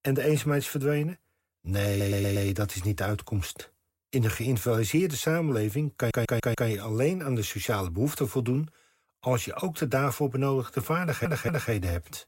En de eenzaamheid is verdwenen? Nee, dat is niet de uitkomst. In een geïnvloedseerde samenleving kan je alleen aan de sociale behoeften voldoen als je ook de daarvoor benodigde vaardigheden hebt.